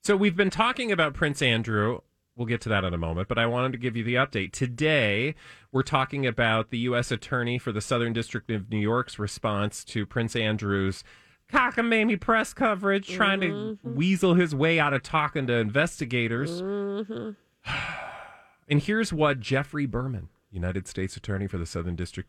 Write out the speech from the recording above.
So we've been talking about Prince Andrew. We'll get to that in a moment. But I wanted to give you the update today. We're talking about the U.S. Attorney for the Southern District of New York's response to Prince Andrew's cockamamie press coverage, trying mm-hmm. to weasel his way out of talking to investigators. Mm-hmm. And here's what Jeffrey Berman, United States Attorney for the Southern